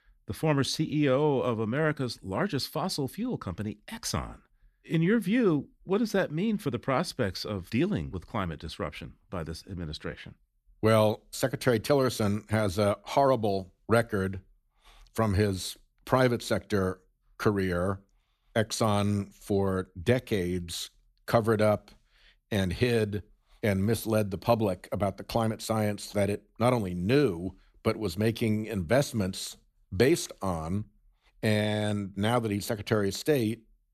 The former CEO of America's largest fossil fuel company, Exxon. In your view, what does that mean for the prospects of dealing with climate disruption by this administration? Well, Secretary Tillerson has a horrible record from his private sector career. Exxon, for decades, covered up and hid and misled the public about the climate science that it not only knew, but was making investments. Based on. And now that he's Secretary of State,